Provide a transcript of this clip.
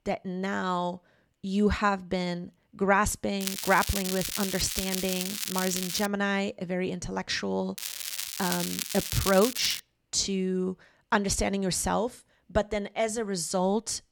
that now you have been grasping, grappling with, understanding Mars and Gemini, a very intellectual um, approach to understanding yourself. But then as a result,